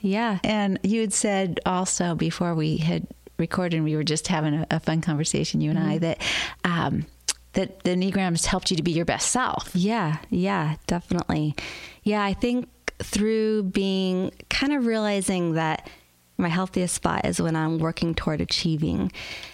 yeah. and you had said also before we had recorded and we were just having a, a fun conversation, you and mm-hmm. I that um, that the kneegrams helped you to be your best self. Yeah, yeah, definitely. Yeah, I think through being kind of realizing that my healthiest spot is when I'm working toward achieving.